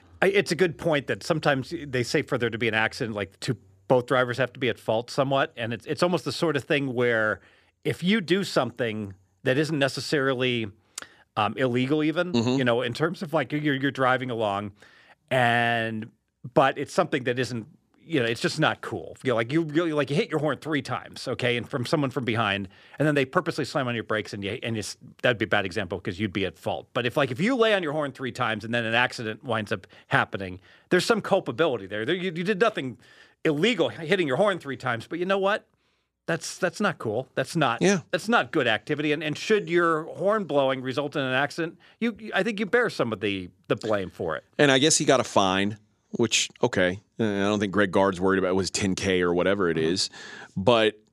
I, it's a good point that sometimes they say for there to be an accident, like to, both drivers have to be at fault somewhat, and it's it's almost the sort of thing where if you do something that isn't necessarily um, illegal, even mm-hmm. you know, in terms of like you're, you're driving along, and but it's something that isn't. You know, it's just not cool. You know, like you really like you hit your horn three times, okay? And from someone from behind, and then they purposely slam on your brakes, and you, and you, that'd be a bad example because you'd be at fault. But if like if you lay on your horn three times, and then an accident winds up happening, there's some culpability there. there you, you did nothing illegal, hitting your horn three times, but you know what? That's that's not cool. That's not yeah. That's not good activity. And and should your horn blowing result in an accident, you I think you bear some of the the blame for it. And I guess he got a fine which okay i don't think greg guard's worried about it. It was 10k or whatever it is but